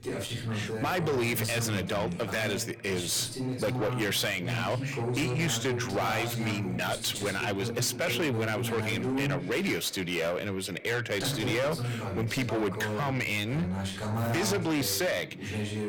my belief as an adult of that is the, is like what you're saying now, it used to drive me nuts when I was, especially when I was working in, in a radio studio and it was an airtight studio when people would come in visibly sick